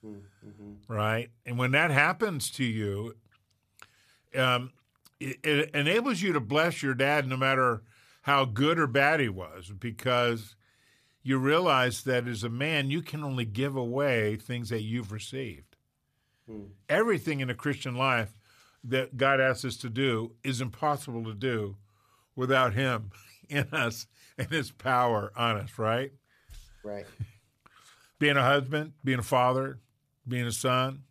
mm-hmm. right? And when that happens to you, um. It enables you to bless your dad no matter how good or bad he was because you realize that as a man, you can only give away things that you've received. Hmm. Everything in a Christian life that God asks us to do is impossible to do without Him in us and His power on us, right? Right. Being a husband, being a father, being a son